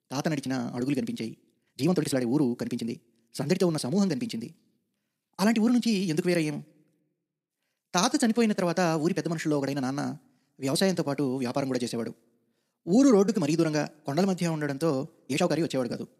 తాత నడిచిన అడుగులు కనిపించాయి జీవంతోసలాడే ఊరు కనిపించింది సందడితో ఉన్న సమూహం కనిపించింది అలాంటి ఊరు నుంచి ఎందుకు వేరే ఏం తాత చనిపోయిన తర్వాత ఊరి పెద్ద మనుషుల్లో ఒకడైన నాన్న వ్యవసాయంతో పాటు వ్యాపారం కూడా చేసేవాడు ఊరు రోడ్డుకి మరీ దూరంగా కొండల మధ్య ఉండడంతో ఏషావుకారి వచ్చేవాడు కాదు